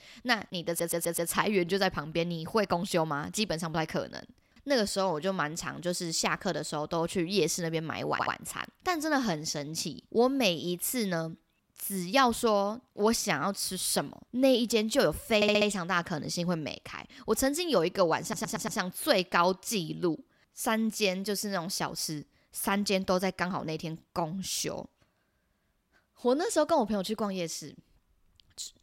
，那你的财源就在旁边，你会公休吗？基本上不太可能。那个时候我就蛮常，就是下课的时候都去夜市那边买晚餐，但真的很神奇，我每一次呢，只要说我想要吃什么，那一间就有非常大可能性会没开。我曾经有一个晚上最高纪录三间，就是那种小吃，三间都在刚好那天公休。我那时候跟我朋友去逛夜市。